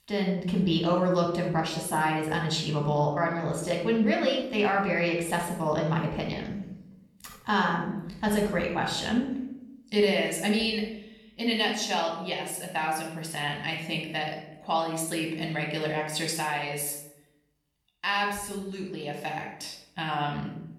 can be overlooked and brushed aside as unachievable or unrealistic when really they are very accessible, in my opinion. Um, that's a great question. It is. I mean, in a nutshell, yes, a thousand percent. I think that quality sleep and regular exercise absolutely affect um